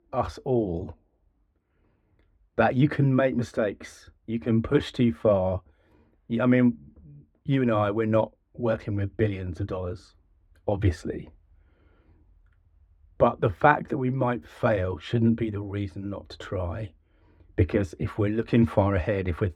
us all that you can make mistakes you can push too far i mean you and i we're not working with billions of dollars obviously but the fact that we might fail shouldn't be the reason not to try because if we're looking far ahead if we're